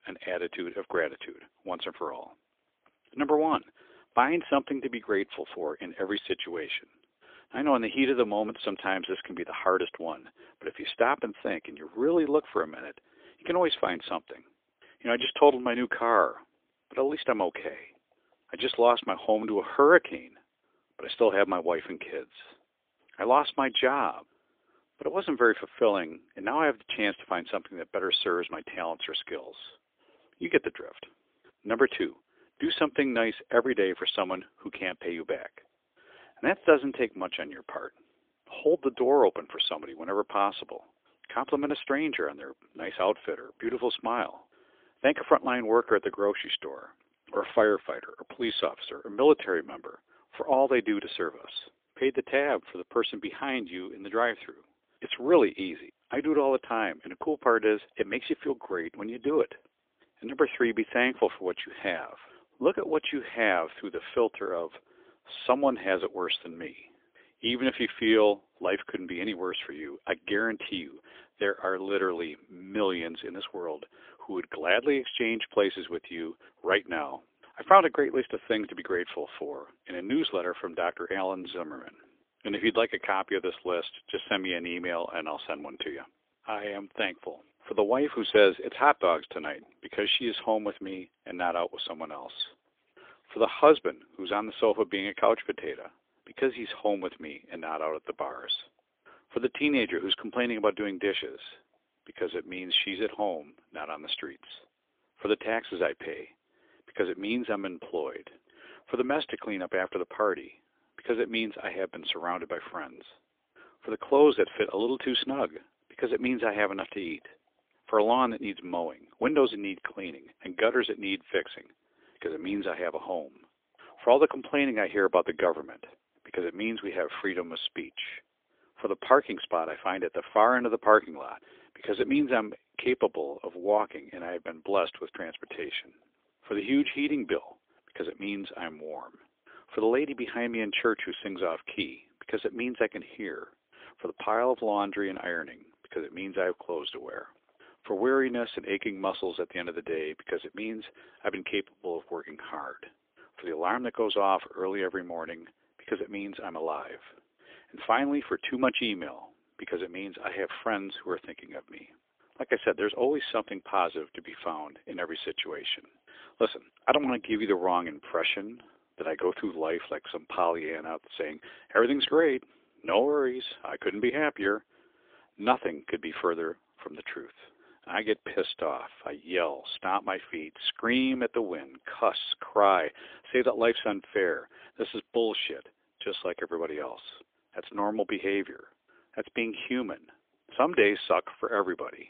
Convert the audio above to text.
an attitude of gratitude, once and for all. Number one, find something to be grateful for in every situation. Now, I know in the heat of the moment sometimes this can be the hardest one, but if you stop and think and you really look for a minute, you can always find something. You know, I just totaled my new car. But at least I'm OK. I just lost my home to a hurricane, but I still have my wife and kids. I lost my job, but it wasn't very fulfilling, and now I have the chance to find something that better serves my talents or skills. You get the drift. Number two, do something nice every day for someone who can't pay you back. And that doesn't take much on your part. Hold the door open for somebody whenever possible, compliment a stranger on their nice outfit or beautiful smile. Thank a frontline worker at the grocery store, or a firefighter, or police officer, or military member for all they do to serve us. Pay the tab for the person behind you in the drive-through. It's really easy. I do it all the time, and the cool part is it makes you feel great when you do it. And number three, be thankful for what you have. Look at what you have through the filter of someone has it worse than me. Even if you feel life couldn't be any worse for you, I guarantee you there are literally millions in this world who would gladly exchange places with you right now? I found a great list of things to be grateful for in a newsletter from Dr. Alan Zimmerman. And if you'd like a copy of this list, just send me an email and I'll send one to you. I am thankful for the wife who says, It's hot dogs tonight because she is home with me and not out with someone else. For the husband who's on the sofa being a couch potato because he's home with me and not out at the bars. For the teenager who's complaining about doing dishes. Because it means she's at home, not on the streets. For the taxes I pay, because it means I'm employed. For the mess to clean up after the party, because it means I have been surrounded by friends. For the clothes that fit a little too snug, because it means I have enough to eat. For a lawn that needs mowing, windows that need cleaning, and gutters that need fixing, because it means I have a home. For all the complaining I hear about the government, because it means we have freedom of speech. For the parking spot I find at the far end of the parking lot. Because it means I'm capable of walking and I have been blessed with transportation. For the huge heating bill, because it means I'm warm. For the lady behind me in church who sings off key, because it means I can hear. For the pile of laundry and ironing, because it means I have clothes to wear. For weariness and aching muscles at the end of the day, because it means I've been capable of working hard. For the alarm that goes off early every morning, because it means I'm alive. And finally, for too much email because it means i have friends who are thinking of me like i said there's always something positive to be found in every situation listen i don't want to give you the wrong impression that i go through life like some pollyanna out saying everything's great no worries i couldn't be happier. nothing could be further from the truth i get pissed off i yell stomp my feet scream at the wind cuss cry say that life's unfair this is bullshit just like everybody else that's normal behavior. That's being human. Some days suck for everybody.